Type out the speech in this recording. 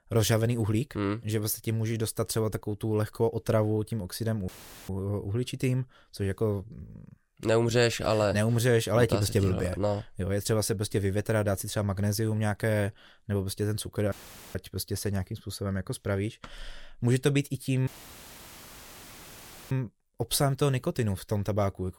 rozžavený uhlík, mm. že vlastně tím můžeš dostat třeba takovou tu lehkou otravu tím oxidem uhličitým, což jako. Neumřeš, ale. Neumřeš, ale je no ti prostě no. Jo, Je třeba se prostě vyvětrat, dát si třeba magnézium nějaké, nebo prostě ten cukr, ať prostě se nějakým způsobem jako spravíš. Může to být i tím obsahem toho nikotinu v tom tabáku.